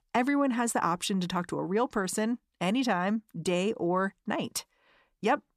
everyone has the option to talk to a real person anytime, day or night. Yep,